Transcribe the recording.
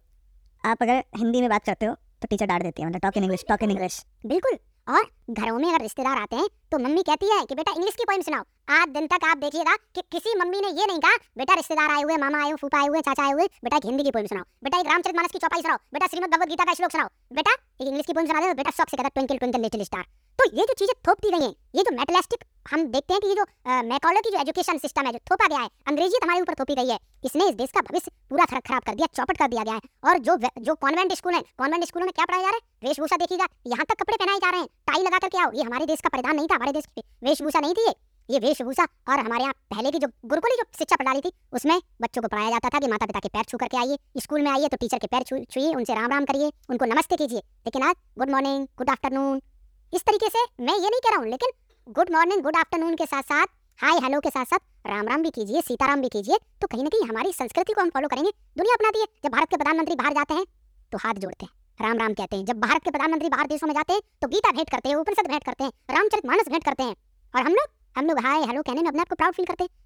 आप अगर हिंदी में बात करते हो तो टीचर डांट देती है मतलब talk talk in in English English बिल्कुल और घरों में अगर रिश्तेदार आते हैं तो मम्मी कहती है कि बेटा इंग्लिश की पोईम सुनाओ आज दिन तक आप देखिएगा कि किसी मम्मी ने ये नहीं कहा बेटा रिश्तेदार आए हुए मामा आए हुए फूफा आए हुए चाचा आए हुए बेटा एक हिंदी की पोईम सुनाओ बेटा एक रामचरित मानस की चौपाई सुनाओ बेटा श्रीमद भगवत गीता का श्लोक सुनाओ बेटा एक इंग्लिश की पोईम सुना दे बेटा शौक से कहता twinkle twinkle, twinkle little star तो ये जो चीजें थोप दी गई हैं ये जो मेटलिस्टिक हम देखते हैं कि ये जो मैकोलो की जो एजुकेशन सिस्टम है जो थोपा गया है अंग्रेजी हमारे ऊपर थोपी गई है इसने इस देश का भविष्य पूरा खरा खराब कर दिया चौपट कर दिया गया है और जो जो कॉन्वेंट स्कूल है कॉन्वेंट स्कूलों में क्या पढ़ाया जा रहा है वेशभूषा देखिएगा यहाँ तक कपड़े पहनाए जा रहे हैं टाई लगा करके आओ ये हमारे देश का परिधान नहीं था हमारे देश की वेशभूषा नहीं थी ये ये वेशभूषा और हमारे यहाँ पहले की जो गुरुकुल शिक्षा जो प्रणाली थी उसमें बच्चों को पढ़ाया जाता था कि माता पिता के पैर छू करके आइए स्कूल में आइए तो टीचर के पैर छू चु, छू चु, उनसे राम राम करिए उनको नमस्ते कीजिए लेकिन आज गुड मॉर्निंग गुड आफ्टरनून इस तरीके से मैं ये नहीं कह रहा हूं लेकिन गुड मॉर्निंग गुड आफ्टरनून के साथ साथ हाय हेलो के साथ साथ राम राम भी कीजिए सीताराम भी कीजिए तो कहीं ना कहीं हमारी संस्कृति को हम फॉलो करेंगे दुनिया अपनाती है जब भारत के प्रधानमंत्री बाहर जाते हैं तो हाथ जोड़ते हैं राम राम कहते हैं जब भारत के प्रधानमंत्री बाहर देशों में जाते हैं तो गीता भेंट करते, है, करते हैं उपनिषद भेंट करते हैं रामचरित मानस भेंट करते हैं और हम लोग हम लोग हाय हेलो कहने में अपने आप को प्राउड फील करते हैं